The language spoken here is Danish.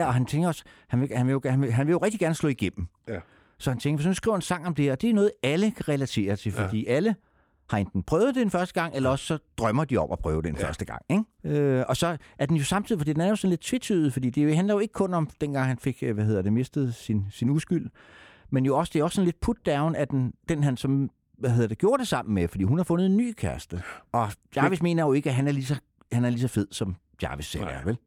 Og han tænker også, han vil han vil han vil jo rigtig gerne slå igennem. Ja. Så han tænker, hvis han skriver en sang om det, og det er noget alle relatere til, fordi ja. alle har enten prøvet det den første gang, eller også så drømmer de om at prøve det den ja. første gang. Ikke? Øh, og så er den jo samtidig, for den er jo sådan lidt tvetydig, fordi det jo handler jo ikke kun om, dengang han fik, hvad hedder det, mistede sin, sin uskyld, men jo også, det er også sådan lidt put down, at den, den han som, hvad hedder det, gjorde det sammen med, fordi hun har fundet en ny kæreste. Og Jarvis ja. mener jo ikke, at han er lige så, han er lige så fed som Jarvis selv ja. er, vel?